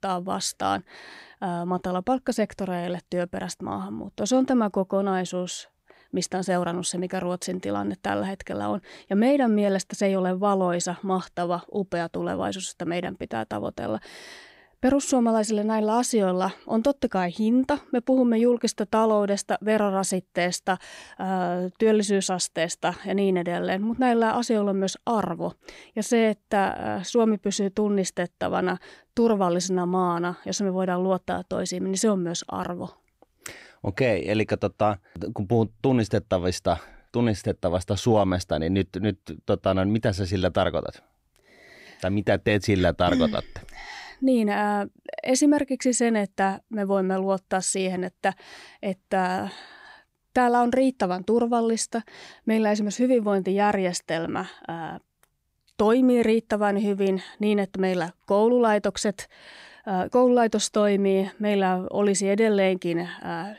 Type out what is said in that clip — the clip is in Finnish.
vastaan matala palkkasektoreille työperäistä maahanmuuttoa. Se on tämä kokonaisuus, mistä on seurannut se, mikä Ruotsin tilanne tällä hetkellä on. Ja meidän mielestä se ei ole valoisa, mahtava, upea tulevaisuus, että meidän pitää tavoitella. Perussuomalaisille näillä asioilla on totta kai hinta. Me puhumme julkista taloudesta, verorasitteesta, ää, työllisyysasteesta ja niin edelleen. Mutta näillä asioilla on myös arvo. Ja se, että Suomi pysyy tunnistettavana, turvallisena maana, jossa me voidaan luottaa toisiimme, niin se on myös arvo. Okei, okay, eli tota, kun puhut tunnistettavista, tunnistettavasta Suomesta, niin nyt, nyt, tota, no, mitä sä sillä tarkoitat? Tai mitä te sillä tarkoitatte? Niin, äh, esimerkiksi sen, että me voimme luottaa siihen, että, että täällä on riittävän turvallista. Meillä esimerkiksi hyvinvointijärjestelmä äh, toimii riittävän hyvin niin, että meillä koululaitokset, äh, koululaitos toimii. Meillä olisi edelleenkin